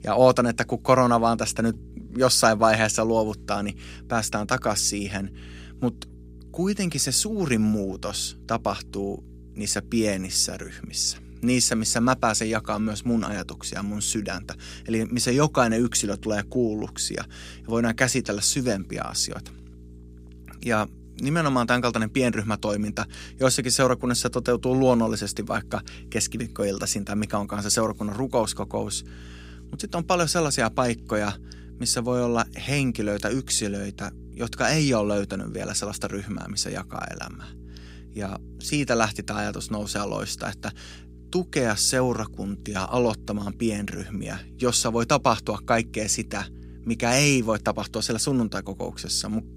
ja ootan, että kun korona vaan tästä nyt jossain vaiheessa luovuttaa, niin päästään takaisin siihen. Mutta kuitenkin se suurin muutos tapahtuu niissä pienissä ryhmissä niissä, missä mä pääsen jakamaan myös mun ajatuksia, mun sydäntä. Eli missä jokainen yksilö tulee kuulluksi ja voidaan käsitellä syvempiä asioita. Ja nimenomaan tämän pienryhmätoiminta joissakin seurakunnissa toteutuu luonnollisesti vaikka keskiviikkoiltaisin tai mikä on se seurakunnan rukouskokous. Mutta sitten on paljon sellaisia paikkoja, missä voi olla henkilöitä, yksilöitä, jotka ei ole löytänyt vielä sellaista ryhmää, missä jakaa elämää. Ja siitä lähti tämä ajatus nousealoista, että, tukea seurakuntia aloittamaan pienryhmiä, jossa voi tapahtua kaikkea sitä, mikä ei voi tapahtua siellä sunnuntai